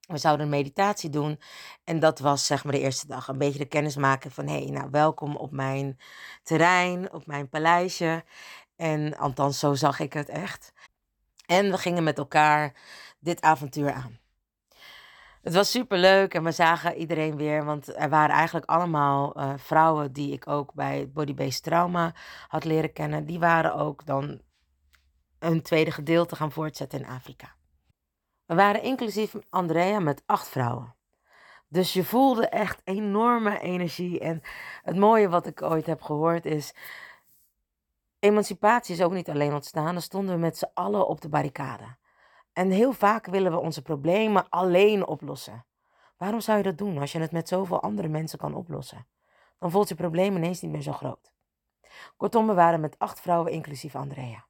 We zouden een meditatie doen. En dat was zeg maar de eerste dag. Een beetje de kennis maken van, hé, hey, nou welkom op mijn terrein, op mijn paleisje. En althans zo zag ik het echt. En we gingen met elkaar dit avontuur aan. Het was super leuk en we zagen iedereen weer, want er waren eigenlijk allemaal uh, vrouwen die ik ook bij body-based trauma had leren kennen. Die waren ook dan een tweede gedeelte gaan voortzetten in Afrika. We waren inclusief Andrea met acht vrouwen. Dus je voelde echt enorme energie. En het mooie wat ik ooit heb gehoord is, emancipatie is ook niet alleen ontstaan, dan stonden we met z'n allen op de barricade. En heel vaak willen we onze problemen alleen oplossen. Waarom zou je dat doen als je het met zoveel andere mensen kan oplossen? Dan voelt je probleem ineens niet meer zo groot. Kortom, we waren met acht vrouwen, inclusief Andrea.